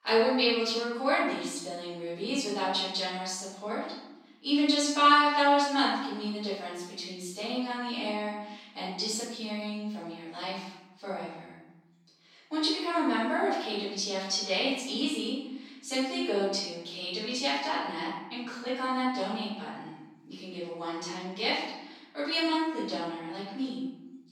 I wouldn't be able to record these spilling rubies without your generous support. Even just $5 a month can mean the difference between staying on the air and disappearing from your life forever. Once you become a member of KWTF today, it's easy. Simply go to kwtf.net and click on that donate button. You can give a one time gift or be a monthly donor like me.